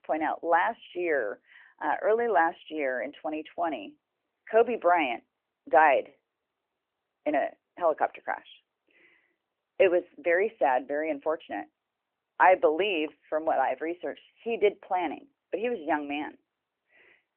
point out. Last year, uh, early last year in 2020, Kobe Bryant died in a helicopter crash. It was very sad, very unfortunate. I believe from what I've researched, he did planning, but he was a young man.